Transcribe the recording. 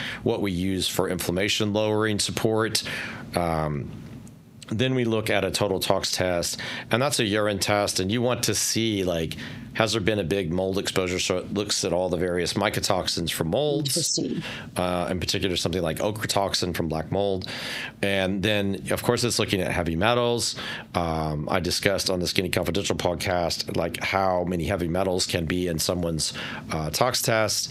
what we use for inflammation lowering support. Um, then we look at a total tox test, and that's a urine test, and you want to see like, has there been a big mold exposure? So it looks at all the various mycotoxins from molds, uh, in particular, something like toxin from black mold. And then, of course, it's looking at heavy metals. Um, I discussed on the Skinny Confidential podcast like how many heavy metals can be in someone's uh, tox test,